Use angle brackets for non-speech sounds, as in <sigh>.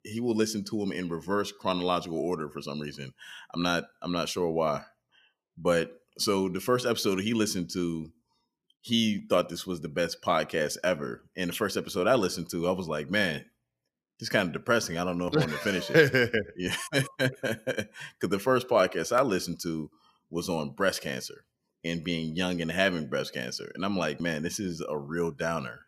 He will listen to him in reverse chronological order for some reason. I'm not. I'm not sure why. But so the first episode he listened to, he thought this was the best podcast ever. And the first episode I listened to, I was like, man, this is kind of depressing. I don't know if I'm gonna finish it. Because <laughs> <Yeah. laughs> the first podcast I listened to was on breast cancer and being young and having breast cancer, and I'm like, man, this is a real downer.